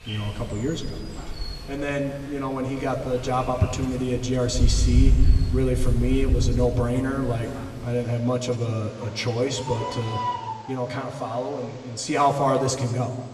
you know a couple years ago and then you know when he got the job opportunity at grcc really for me it was a no brainer like i didn't have much of a, a choice but to you know kind of follow and, and see how far this can go